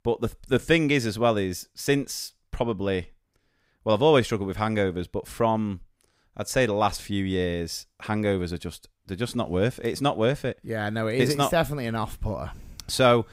But the the thing is as well is since probably well, I've always struggled with hangovers, but from I'd say the last few years, hangovers are just they're just not worth it. It's not worth it. Yeah, no, it is it's, it's definitely an off putter. So